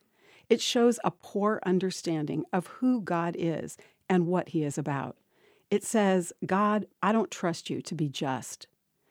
It shows a poor understanding of who God is and what he is about. It says, God, I don't trust you to be just.